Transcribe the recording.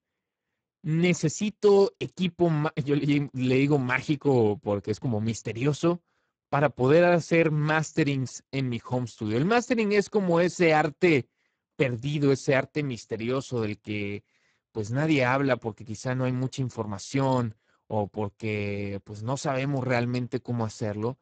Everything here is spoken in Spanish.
necesito equipo, ma- yo le, le digo mágico porque es como misterioso, para poder hacer masterings en mi home studio. El mastering es como ese arte perdido, ese arte misterioso del que pues nadie habla porque quizá no hay mucha información. O porque pues no sabemos realmente cómo hacerlo.